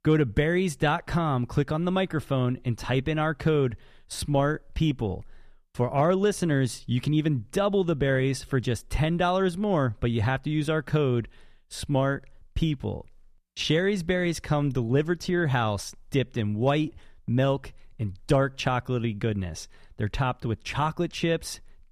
Go to berries.com, click on the microphone, and type in our code SmartPeople. For our listeners, you can even double the berries for just $10 more, but you have to use our code SMARTPEOPLE. Sherry's berries come delivered to your house, dipped in white milk and dark chocolatey goodness. They're topped with chocolate chips,